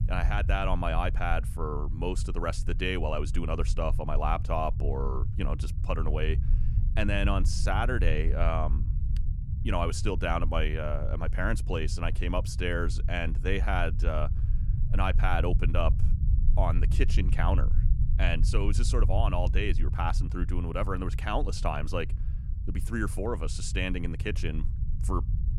and I had that on my iPad for most of the rest of the day while I was doing other stuff on my laptop or, you know, just puttering away. And then on Saturday, um you know i was still down at my uh, at my parents place and i came upstairs and they had uh, an ipad opened up on the kitchen counter and so it was just sort of on all day as you were passing through doing whatever and there was countless times like there'd be three or four of us just standing in the kitchen for